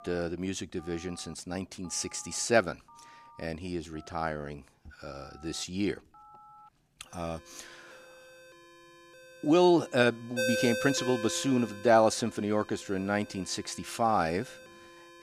the music division since 1967. And he is retiring uh, this year. Uh, Will uh, became principal bassoon of the Dallas Symphony Orchestra in 1965,